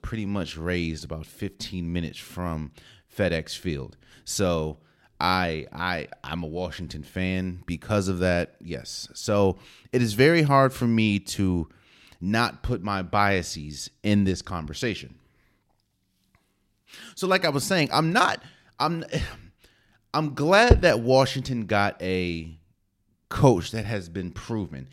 pretty much raised about 15 minutes from FedEx Field. So, I I I'm a Washington fan because of that. Yes. So, it is very hard for me to not put my biases in this conversation. So like I was saying, I'm not I'm I'm glad that Washington got a coach that has been proven.